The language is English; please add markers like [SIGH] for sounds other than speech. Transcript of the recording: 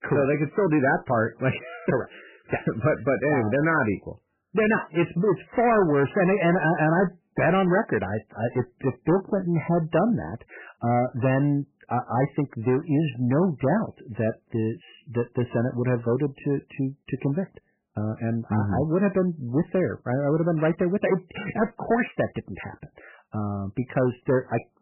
Correct. So they could still do that part like [LAUGHS] Correct. Yeah. But but anyway, uh, they're not equal. They're not. It's it's far worse and and and I, and I Bet on record. I, I, if, if Bill Clinton had done that, uh, then I, I think there is no doubt that the that the Senate would have voted to, to, to convict. Uh, and mm-hmm. I, I would have been with there. I, I would have been right there with it. it of course, that didn't happen uh, because there I,